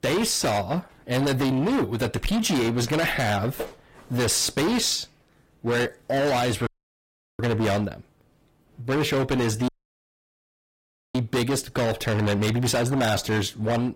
They saw and that they knew that the PGA was going to have this space where all eyes were going to be on them. British Open is the biggest golf tournament, maybe besides the Masters one,